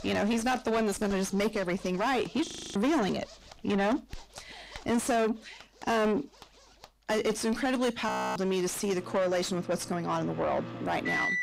you know. He's not the one that's going to just make everything right. He's revealing it, you know. And so. Um, it's incredibly powerful to me to see the correlation with what's going on in the world right now,